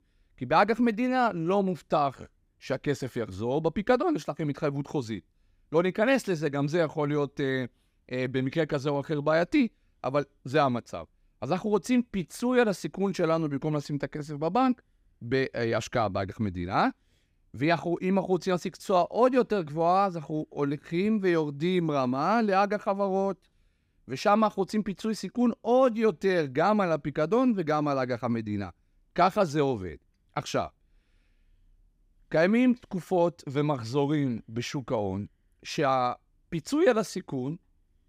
כי באג"ח מדינה לא מובטח שהכסף יחזור בפיקדון, יש לכם התחייבות חוזית. לא ניכנס לזה, גם זה יכול להיות אה, אה, במקרה כזה או אחר בעייתי, אבל זה המצב. אז אנחנו רוצים פיצוי על הסיכון שלנו במקום לשים את הכסף בבנק, בהשקעה אה, באג"ח מדינה, ואם אנחנו רוצים להשיג תקצוע עוד יותר גבוהה, אז אנחנו הולכים ויורדים רמה לאג"ח חברות. ושם אנחנו רוצים פיצוי סיכון עוד יותר, גם על הפיקדון וגם על אג"ח המדינה. ככה זה עובד. עכשיו, קיימים תקופות ומחזורים בשוק ההון שהפיצוי על הסיכון,